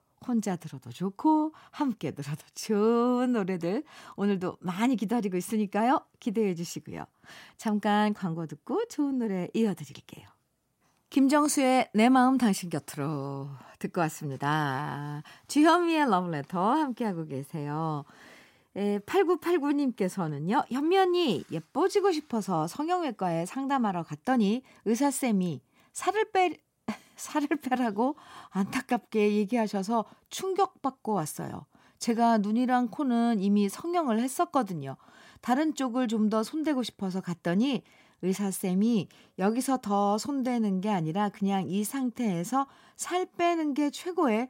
혼자 들어도 좋고, 함께 들어도 좋은 노래들. 오늘도 많이 기다리고 있으니까요. 기대해 주시고요. 잠깐 광고 듣고 좋은 노래 이어 드릴게요. 김정수의 내 마음 당신 곁으로 듣고 왔습니다. 주현미의 러브레터 함께 하고 계세요. 8989님께서는요. 현면이 예뻐지고 싶어서 성형외과에 상담하러 갔더니 의사쌤이 살을 빼, 살을 빼라고 안타깝게 얘기하셔서 충격받고 왔어요. 제가 눈이랑 코는 이미 성형을 했었거든요. 다른 쪽을 좀더 손대고 싶어서 갔더니 의사쌤이 여기서 더 손대는 게 아니라 그냥 이 상태에서 살 빼는 게 최고의